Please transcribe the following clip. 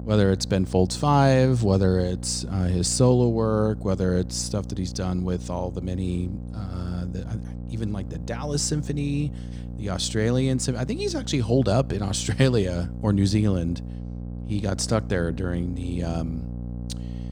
Whether it's Ben Folds Five, whether it's uh, his solo work, whether it's stuff that he's done with all the many, uh, the, even like the Dallas Symphony, the Australian Symphony. I think he's actually holed up in Australia or New Zealand. He got stuck there during the. Um,